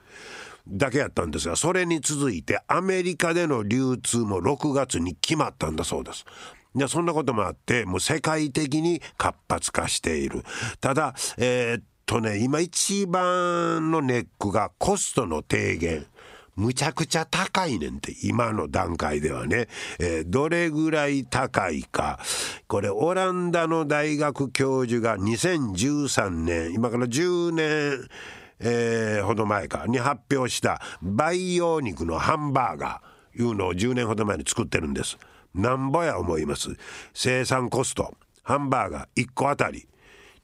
だけやったんですが、それに続いてアメリカでの流通も6月に決まったんだそうです。でそんなこともあって、もう世界的に活発化している。ただ、えー、っとね、今一番のネックがコストの低減。むちゃくちゃ高いねんって、今の段階ではね。えー、どれぐらい高いか。これ、オランダの大学教授が2013年、今から10年、えー、ほど前かに発表した培養肉のハンバーガーいうのを10年ほど前に作ってるんですなんぼや思います生産コストハンバーガー1個あたり